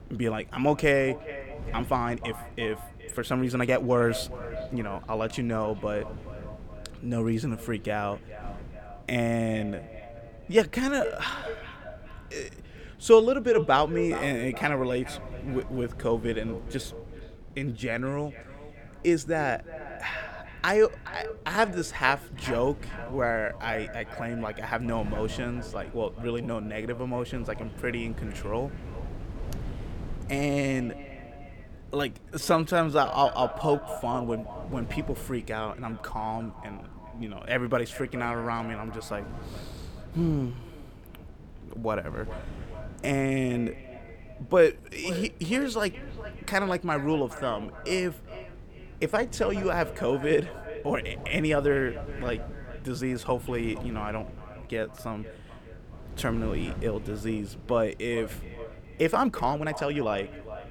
be like I'm okay I'm fine if if for some reason I get worse you know I'll let you know but no reason to freak out and yeah kind of so a little bit about me and it kind of relates w- with COVID and just in general is that I I have this half joke where I, I claim like I have no emotions like well really no negative emotions like I'm pretty in control and like sometimes I I'll, I'll poke fun when when people freak out and I'm calm and you know everybody's freaking out around me and I'm just like hmm, whatever and but he, here's like kind of like my rule of thumb if if i tell you i have covid or any other like disease hopefully you know i don't get some terminally ill disease but if if i'm calm when i tell you like